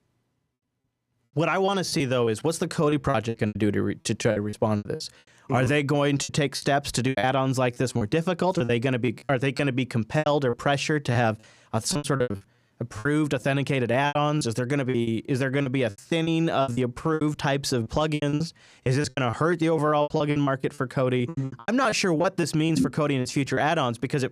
What I want to see though is what's the Cody project going to do re- to try to respond to this? Mm-hmm. Are they going to take steps to do add ons like this more difficult? Are they going to be compelled or pressured to have uh, some sort of approved authenticated add-ons? Is there gonna be is there gonna be a thinning of the approved types of plugins? Is this gonna hurt the overall plugin market for Cody? Mm-hmm. I'm not sure what this means for Cody and its future add-ons because it